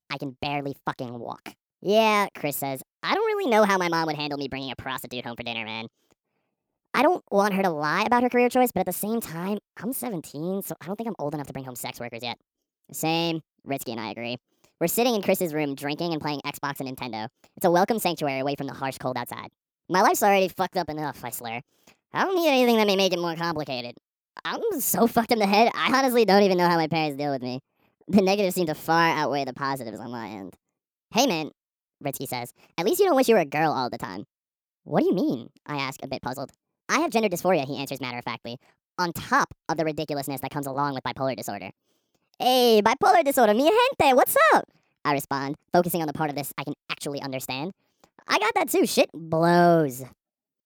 I can barely fucking walk. Yeah, Chris says, I don't really know how my mom would handle me bringing a prostitute home for dinner, man. I don't want her to lie about her career choice, but at the same time, I'm 17, so I don't think I'm old enough to bring home sex workers yet. Same. Ritsky and I agree. We're sitting in Chris's room drinking and playing Xbox and Nintendo. It's a welcome sanctuary away from the harsh cold outside. My life's already fucked up enough, I slur. I don't need anything that may make it more complicated. I'm so fucked in the head, I honestly don't even know how my parents deal with me. The negatives seem to far outweigh the positives on my end. Hey, man, Ritsky says, at least you don't wish you were a girl all the time. What do you mean? I ask, a bit puzzled. I have gender dysphoria, he answers matter of factly, on top of the ridiculousness that comes along with bipolar disorder. Hey, bipolar disorder, mi gente, what's up? I respond, focusing on the part of this I can actually understand. I got that too, shit blows.